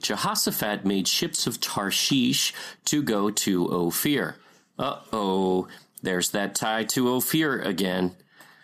Jehoshaphat made ships of Tarshish to go to Ophir. Uh-oh, there's that tie to Ophir again